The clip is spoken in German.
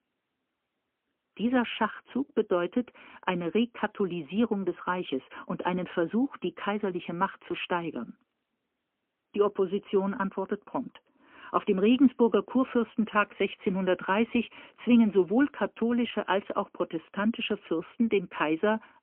Dieser Schachzug bedeutet eine Rekatholisierung des Reiches und einen Versuch, die kaiserliche Macht zu steigern. Die Opposition antwortet prompt. Auf dem Regensburger Kurfürstentag 1630 zwingen sowohl katholische als auch protestantische Fürsten den Kaiser